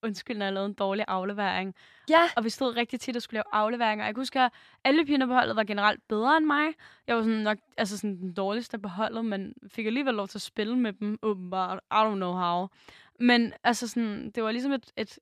undskyld, når jeg lavede en dårlig aflevering. Ja. Yeah. Og vi stod rigtig tit og skulle lave afleveringer. jeg kan huske, at alle pigerne på holdet var generelt bedre end mig. Jeg var sådan nok altså sådan den dårligste på holdet, men fik alligevel lov til at spille med dem, åbenbart. I don't know how. Men altså sådan, det var ligesom et, et